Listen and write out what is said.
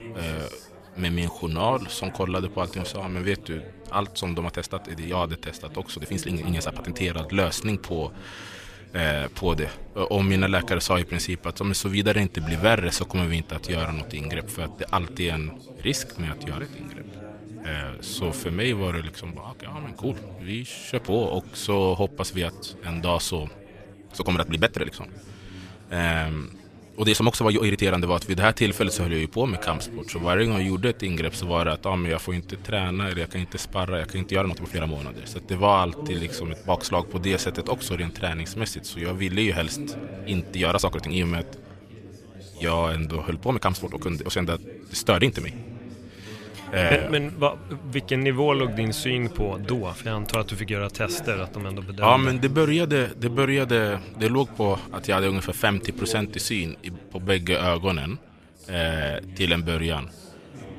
med min journal som kollade på allting och sa, men vet du, allt som de har testat är det jag hade testat också. Det finns ingen så här patenterad lösning på på det. Och mina läkare sa i princip att om det så vidare inte blir värre så kommer vi inte att göra något ingrepp för att det alltid är en risk med att göra ett ingrepp. Så för mig var det liksom bara, ja men cool, vi kör på och så hoppas vi att en dag så, så kommer det att bli bättre. Liksom. Och det som också var irriterande var att vid det här tillfället så höll jag ju på med kampsport. Så varje gång jag gjorde ett ingrepp så var det att ah, men jag får inte träna eller jag kan inte sparra. Jag kan inte göra någonting på flera månader. Så det var alltid liksom ett bakslag på det sättet också rent träningsmässigt. Så jag ville ju helst inte göra saker och ting i och med att jag ändå höll på med kampsport och, kunde, och kände att det störde inte mig. Men, men, va, vilken nivå låg din syn på då? För jag antar att du fick göra tester? att de ändå bedömde. Ja, men det började, det började Det låg på att jag hade ungefär 50% i syn på bägge ögonen eh, till en början.